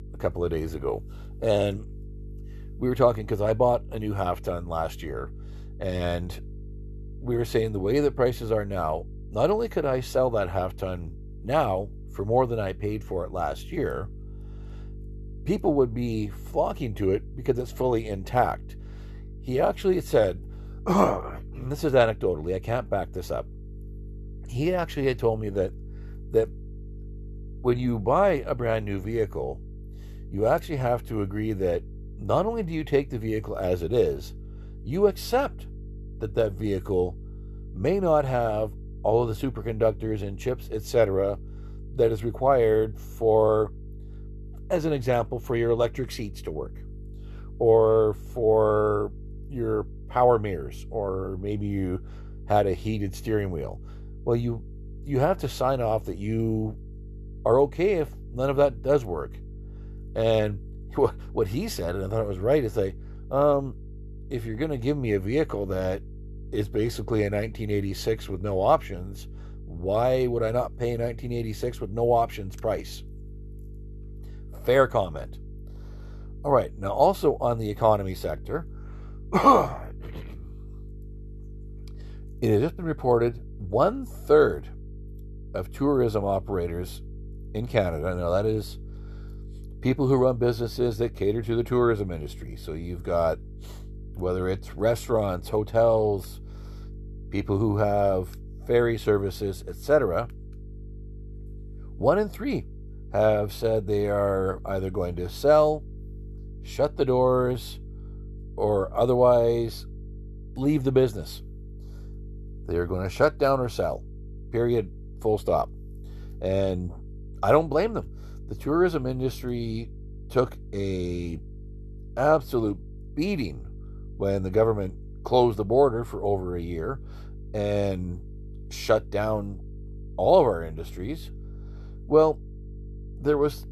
a couple of days ago. And we were talking because I bought a new half ton last year, and we were saying the way that prices are now, not only could I sell that half ton now for more than I paid for it last year, people would be flocking to it because it's fully intact. He actually said oh, this is anecdotally, I can't back this up. He actually had told me that that when you buy a brand new vehicle, you actually have to agree that. Not only do you take the vehicle as it is, you accept that that vehicle may not have all of the superconductors and chips, etc., that is required for, as an example, for your electric seats to work, or for your power mirrors, or maybe you had a heated steering wheel. Well, you you have to sign off that you are okay if none of that does work, and. What he said, and I thought it was right, is they, like, um, if you're gonna give me a vehicle that is basically a nineteen eighty-six with no options, why would I not pay nineteen eighty six with no options price? Fair comment. All right, now also on the economy sector, it has just been reported one third of tourism operators in Canada, now that is People who run businesses that cater to the tourism industry. So you've got whether it's restaurants, hotels, people who have ferry services, et cetera. One in three have said they are either going to sell, shut the doors, or otherwise leave the business. They are going to shut down or sell, period, full stop. And I don't blame them. The tourism industry took a absolute beating when the government closed the border for over a year and shut down all of our industries well, there was